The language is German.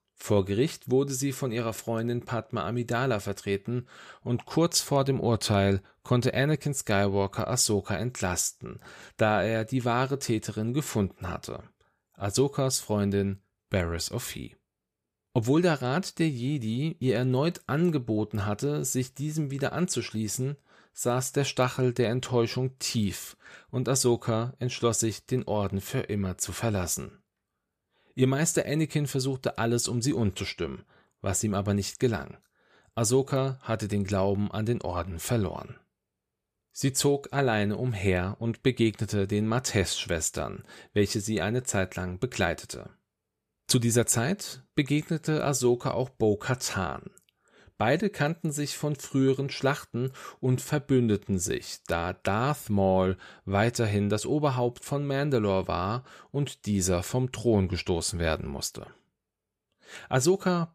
Vor Gericht wurde sie von ihrer Freundin Padma Amidala vertreten und kurz vor dem Urteil konnte Anakin Skywalker Ahsoka entlasten, da er die wahre Täterin gefunden hatte, Ahsokas Freundin Barriss Offee. Obwohl der Rat der Jedi ihr erneut angeboten hatte, sich diesem wieder anzuschließen, saß der Stachel der Enttäuschung tief und Ahsoka entschloss sich, den Orden für immer zu verlassen. Ihr Meister Anakin versuchte alles, um sie unzustimmen, was ihm aber nicht gelang. Ahsoka hatte den Glauben an den Orden verloren. Sie zog alleine umher und begegnete den Matess-Schwestern, welche sie eine Zeit lang begleitete. Zu dieser Zeit begegnete Ahsoka auch Bo-Katan. Beide kannten sich von früheren Schlachten und verbündeten sich, da Darth Maul weiterhin das Oberhaupt von Mandalore war und dieser vom Thron gestoßen werden musste. Ahsoka